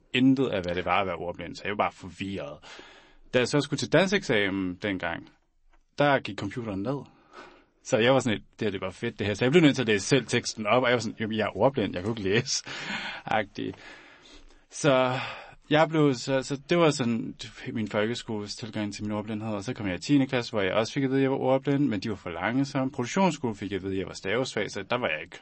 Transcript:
intet af, hvad det var at være ordblind, så jeg var bare forvirret. Da jeg så skulle til danseksamen dengang, der gik computeren ned. Så jeg var sådan lidt, det her det var fedt, det her. Så jeg blev nødt til at læse selv teksten op, og jeg var sådan, jeg er ordblind, jeg kan ikke læse. Så jeg blev så, altså, det var sådan min folkeskoles tilgang til min ordblindhed, og så kom jeg i 10. klasse, hvor jeg også fik at vide, at jeg var ordblind, men de var for lange så. Produktionsskolen fik jeg at vide, at jeg var stavefag, så der var jeg ikke.